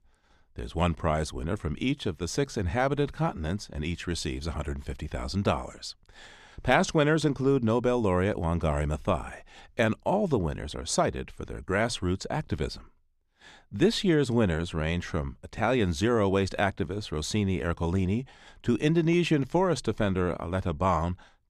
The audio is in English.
There's one prize winner from each of the six inhabited continents, and each receives $150,000. Past winners include Nobel laureate Wangari Mathai, and all the winners are cited for their grassroots activism. This year's winners range from Italian zero waste activist Rossini Ercolini to Indonesian forest defender Aleta Baun.